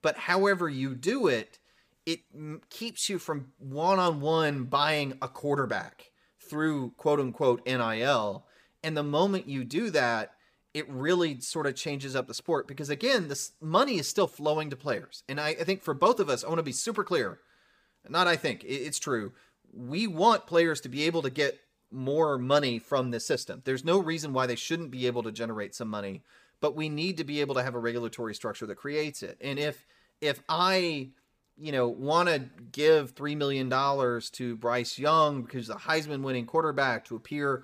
but however you do it it keeps you from one on one buying a quarterback through quote unquote NIL and the moment you do that it really sort of changes up the sport because again this money is still flowing to players and I, I think for both of us i want to be super clear not i think it's true we want players to be able to get more money from the system there's no reason why they shouldn't be able to generate some money but we need to be able to have a regulatory structure that creates it and if, if i you know want to give $3 million to bryce young because the heisman winning quarterback to appear